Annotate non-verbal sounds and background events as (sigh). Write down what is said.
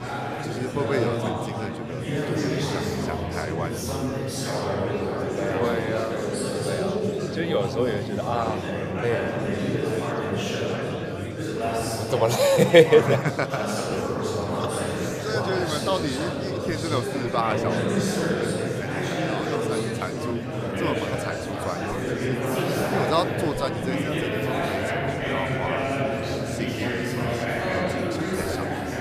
。就是会不会有曾经真的觉得一度有点想想台湾吗？会啊，会啊，会啊。就有时候也会觉得啊，好累哦！我的天啊，就觉得怎么这么累？所以 (laughs) 觉得你们到底一一天真的有四十八个小时吧？我真的觉得太厉害，然后又产产出这么忙产出专辑，就是因为我知道做专辑这件事情真的是非常需要花心力跟心血，然后精神在上面